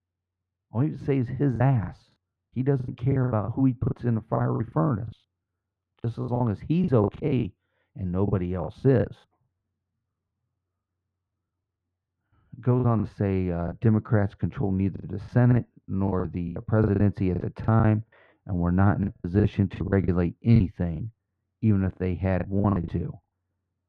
All he says is his ass. He doesn't care about who he puts in a fiery furnace, just as long as he's okay and nobody else is. It Goes on to say, uh, Democrats control neither the Senate nor the uh, presidency at the time, and were not in a position to regulate anything, even if they had wanted to.